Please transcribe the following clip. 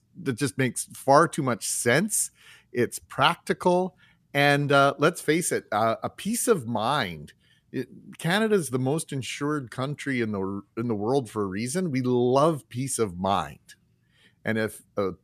that just makes far too much sense it's practical and uh, let's face it uh, a peace of mind it, canada's the most insured country in the in the world for a reason we love peace of mind and if a